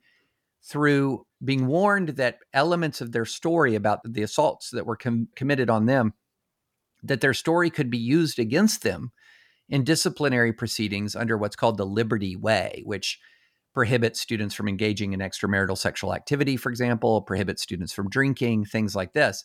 through being warned that elements of their story about the assaults that were com- committed on them that their story could be used against them in disciplinary proceedings under what's called the liberty way which prohibits students from engaging in extramarital sexual activity for example prohibits students from drinking things like this